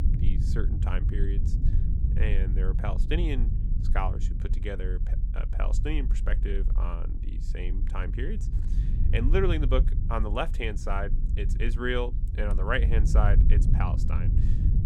these certain time periods, and there were Palestinian scholars who put together a Palestinian perspective on these same time periods. And literally, in the book on the left hand side, it's Israel, and on the right hand side, it's Palestine.